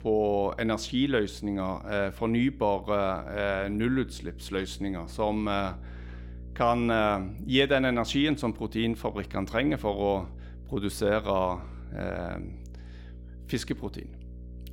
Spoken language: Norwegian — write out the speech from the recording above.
på energiløsninger, eh, fornybare eh, nullutslippsløsninger, som eh, kan eh, gi den energien som proteinfabrikkene trenger for å produsere Uh, fiskeprotein.